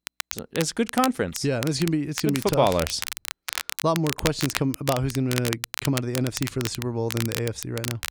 it's a good conference. Yeah, it's going to be it's going to be footballers. Tough. A lot more questions come about who's going to come out of the NFC for the Super Bowl than the AFC right now.